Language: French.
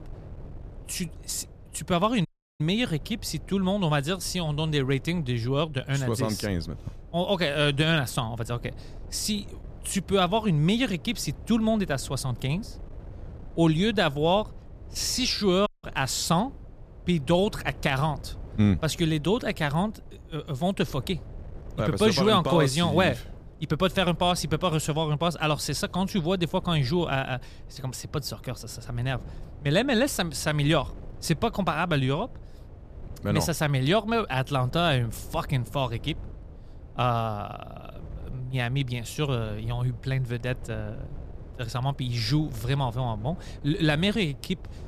tu, si, tu peux avoir une meilleure équipe si tout le monde on va dire si on donne des ratings des joueurs de 1 75 à 75 maintenant. On, OK euh, de 1 à 100, on va dire OK. Si tu peux avoir une meilleure équipe si tout le monde est à 75 au lieu d'avoir six joueurs à 100 puis d'autres à 40 mmh. parce que les d'autres à 40 euh, vont te foquer Tu peux pas jouer en cohésion, ouais. Vieille. Il ne peut pas te faire un pass, il ne peut pas recevoir un pass. Alors, c'est ça, quand tu vois, des fois, quand il joue à, à, C'est comme c'est pas du soccer, ça, ça, ça m'énerve. Mais l'MLS s'améliore. Ça, ça Ce n'est pas comparable à l'Europe. Mais, mais ça s'améliore. Mais Atlanta a une fucking forte équipe. Euh, Miami, bien sûr, euh, ils ont eu plein de vedettes euh, récemment, puis ils jouent vraiment, vraiment bon. L- la meilleure équipe